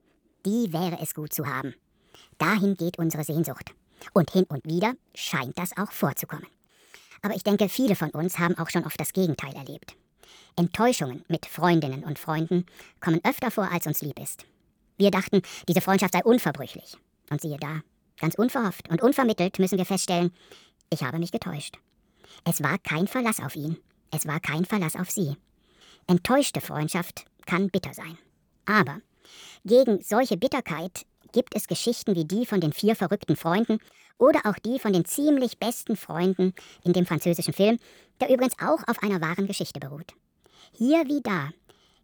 Die wäre es gut zu haben. Dahin geht unsere Sehnsucht. Und hin und wieder scheint das auch vorzukommen. Aber ich denke, viele von uns haben auch schon oft das Gegenteil erlebt. Enttäuschungen mit Freundinnen und Freunden kommen öfter vor, als uns lieb ist. Wir dachten, diese Freundschaft sei unverbrüchlich. Und siehe da, ganz unverhofft und unvermittelt müssen wir feststellen, ich habe mich getäuscht. Es war kein Verlass auf ihn. Es war kein Verlass auf sie. Enttäuschte Freundschaft kann bitter sein. Aber gegen solche Bitterkeit gibt es Geschichten wie die von den vier verrückten Freunden oder auch die von den ziemlich besten Freunden in dem französischen Film, der übrigens auch auf einer wahren Geschichte beruht. Hier wie da